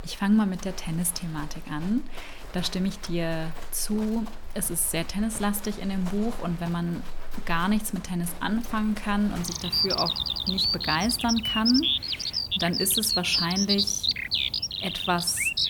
ich fange mal mit der Tennisthematik an. Da stimme ich dir zu. Es ist sehr tennislastig in dem Buch und wenn man gar nichts mit Tennis anfangen kann und sich dafür auch nicht begeistern kann, dann ist es wahrscheinlich etwas